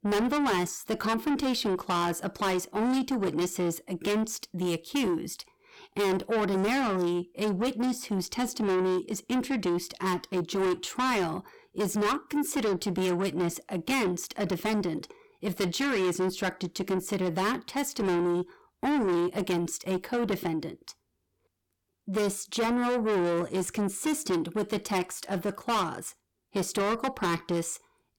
Nonetheless, the confrontation clause applies only to witnesses against the accused, and ordinarily, a witness whose testimony is introduced at a joint trial is not considered to be a witness against a defendant if the jury is instructed to consider that testimony only against a co defendant. This general rule is consistent with the text of the clause, historical practice,